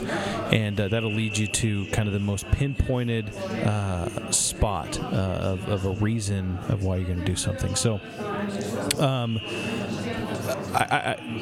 And uh, that'll lead you to kind of the most pinpointed uh, spot uh, of, of a reason of why you're going to do something. So um,